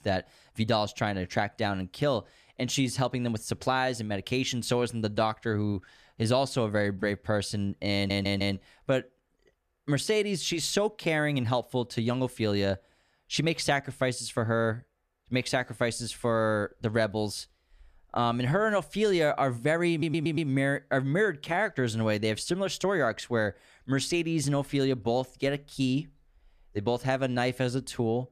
that Vidal is trying to track down and kill, and she's helping them with supplies and medication. So is not the doctor, who is also a very brave person. And but Mercedes, she's so caring and helpful to young Ophelia. She makes sacrifices for her, makes sacrifices for the rebels. Um, and her and Ophelia are very mir- are mirrored characters in a way. They have similar story arcs where Mercedes and Ophelia both get a key, they both have a knife as a tool,